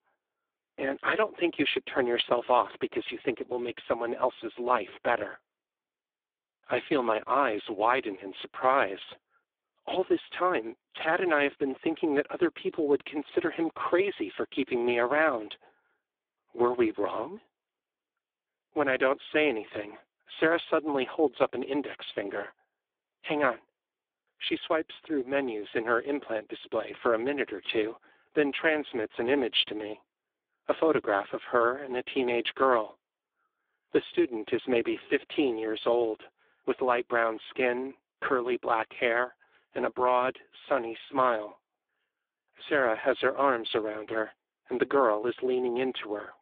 And I don't think you should turn yourself off because you think it will make someone else's life better. I feel my eyes widen in surprise. All this time, Tad and I have been thinking that other people would consider him crazy for keeping me around. Were we wrong? When I don't say anything, Sarah suddenly holds up an index finger. Hang on. She swipes through menus in her implant display for a minute or two, then transmits an image to me a photograph of her and a teenage girl. The student is maybe fifteen years old, with light brown skin, curly black hair, and a broad, sunny smile. Sarah has her arms around her, and the girl is leaning into her